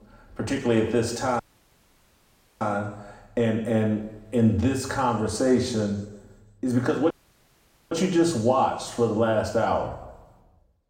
particularly at this time, and and in this conversation is because what you just watched for the last hour